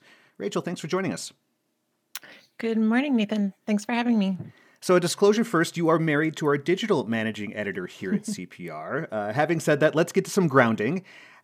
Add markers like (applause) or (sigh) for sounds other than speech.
Rachel, thanks for joining us. Good morning, Nathan. Thanks for having me. So, a disclosure first you are married to our digital managing editor here at (laughs) CPR. Uh, having said that, let's get to some grounding.